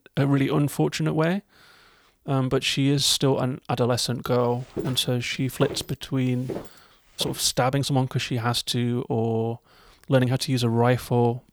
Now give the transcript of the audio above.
a really unfortunate way. Um, but she is still an adolescent girl and so she flits between sort of stabbing someone because she has to or learning how to use a rifle